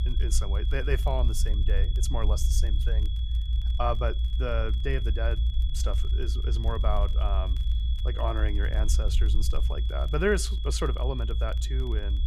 in, in some way. They, they fall on the same day, it's more or less the same thing. Uh, but the Day of the Dead stuff is is more about um, like honoring your ancestors and stuff like that. But there is a sort of element of that too in,